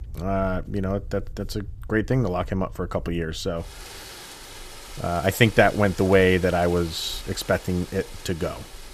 uh, you know that that's a great thing to lock him up for a couple of years so uh, I think that went the way that I was expecting it to go.